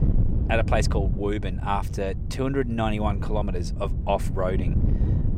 at a place called Wubin after two hundred and ninety one kilometres of off-roading.